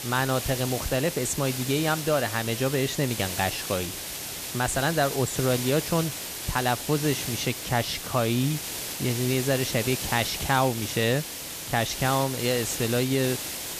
مناطق مختلف اسمای دیگه هم داره همه جا بهش نمیگن قشقایی مثلا در استرالیا چون تلفظش میشه کشکایی یعنی یه ذره شبیه کشکاو میشه کشکاو یه اصطلاح